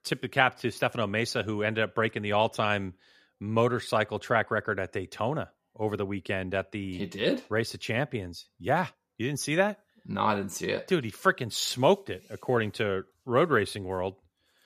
tip the cap to Stefano Mesa, who ended up breaking the all-time motorcycle track record at Daytona over the weekend at the. He did? Race of Champions. Yeah, you didn't see that. No, I didn't see it, dude. He freaking smoked it, according to Road Racing World.